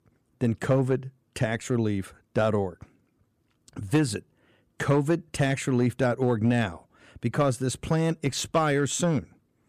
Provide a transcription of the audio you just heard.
than covidtaxrelief.org visit covidtaxrelief.org now because this plan expires soon